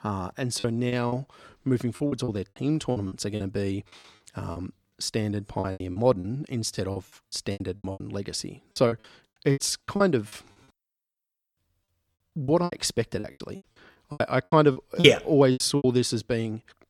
Uh, and so now, moving forwards, all their team tournaments are going to be um, standard pioneer modern instead of standard modern legacy. So it's kind of what I expected. Actually, I, I kind of yeah. always saw this as being